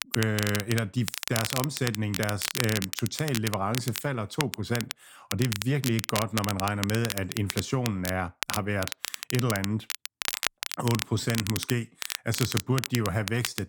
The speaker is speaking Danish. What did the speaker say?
eller de, deres omsætning, deres total leverance falder 2%, og det er virkelig ikke godt, når man regner med, at inflationen er har været et eller andet. 8% måske, altså så burde de jo have vækstet